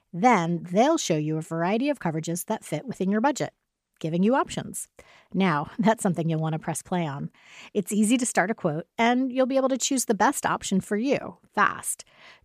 Then they'll show you a variety of coverages that fit within your budget, giving you options. Now, that's something you'll want to press play on. It's easy to start a quote, and you'll be able to choose the best option for you fast.